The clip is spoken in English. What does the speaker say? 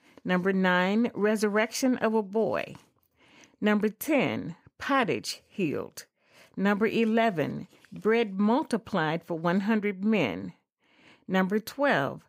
Number nine, resurrection of a boy. Number ten, pottage healed. Number 11, bread multiplied for 100 men. Number 12,